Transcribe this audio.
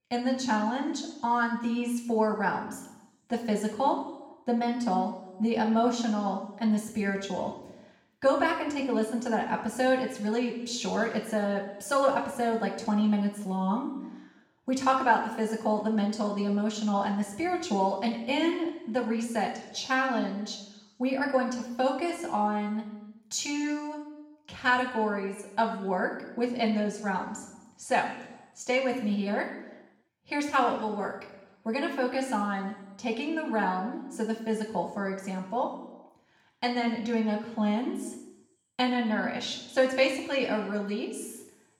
in the challenge on these four realms the physical, the mental, the emotional, and the spiritual. Go back and take a listen to that episode. It's really short, it's a solo episode, like 20 minutes long. We talk about the physical, the mental, the emotional, and the spiritual. And in the reset challenge, we are going to focus on two categories of work within those realms. So stay with me here. Here's how it will work we're going to focus on taking the realm, so the physical, for example, and then doing a cleanse and a nourish. So it's basically a release.